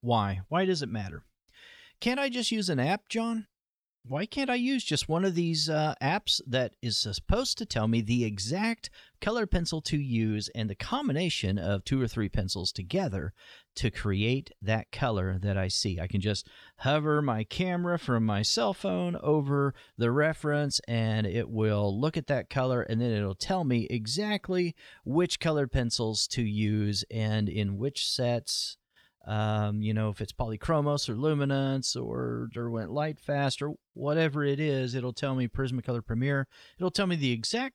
why why does it matter. Can't I just use an app, John? Why can't I use just one of these uh, apps that is supposed to tell me the exact color pencil to use and the combination of two or three pencils together to create that color that I see? I can just hover my camera from my cell phone over the reference and it will look at that color and then it'll tell me exactly which color pencils to use and in which sets. Um, you know if it's polychromos or luminance or, or went light fast or whatever it is it'll tell me prismacolor premiere it'll tell me the